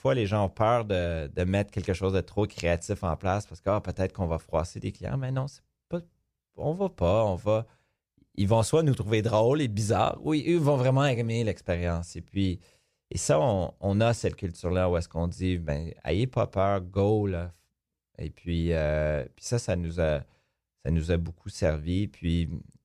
les gens ont peur de, de mettre quelque chose de trop créatif en place parce que ah, peut-être qu'on va froisser des clients. Mais non, c'est pas, on va pas. on va, Ils vont soit nous trouver drôles et bizarres, oui, ils vont vraiment aimer l'expérience. Et puis. Et ça, on, on a cette culture-là où est-ce qu'on dit ben ayez pas peur, go là Et puis, euh, puis ça, ça nous a ça nous a beaucoup servi. Puis,